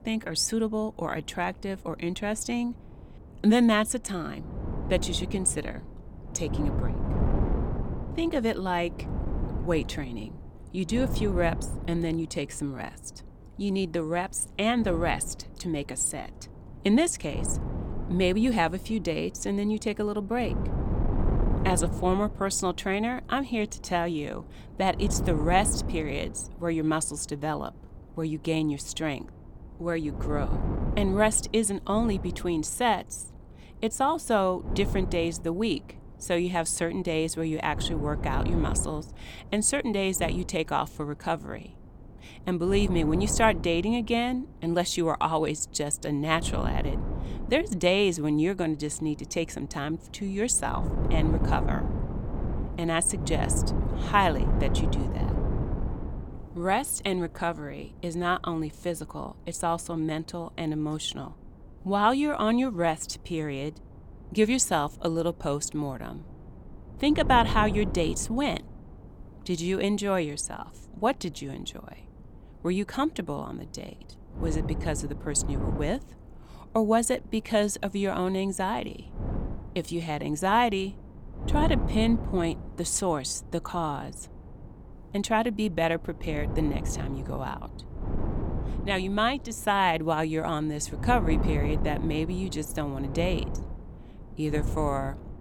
think are suitable or attractive or interesting, and then that's a time that you should consider taking a break. Think of it like weight training. You do a few reps and then you take some rest. You need the reps and the rest to make a set. In this case, maybe you have a few dates and then you take a little break. As a former personal trainer, I'm here to tell you that it's the rest periods where your muscles develop, where you gain your strength, where you grow. And rest isn't only between sets, it's also different days of the week. So you have certain days where you actually work out your muscles and certain days that you take off for recovery. And believe me, when you start dating again, unless you are always just a natural at it, there's days when you're going to just need to take some time to yourself. And recover. And I suggest highly that you do that. Rest and recovery is not only physical, it's also mental and emotional. While you're on your rest period, give yourself a little post mortem. Think about how your dates went. Did you enjoy yourself? What did you enjoy? Were you comfortable on the date? Was it because of the person you were with? Or was it because of your own anxiety? If you had anxiety, Try to pinpoint the source, the cause, and try to be better prepared the next time you go out. Now, you might decide while you're on this recovery period that maybe you just don't want to date, either for